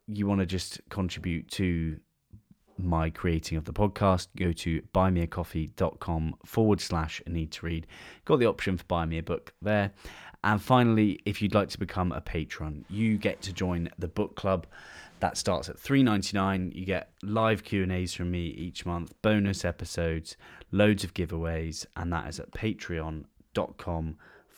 you want to just contribute to my creating of the podcast, go to buymeacoffee.com forward slash need to read. Got the option for buy me a book there. And finally, if you'd like to become a patron, you get to join the book club that starts at $3.99. You get live Q&As from me each month, bonus episodes, loads of giveaways, and that is at patreon.com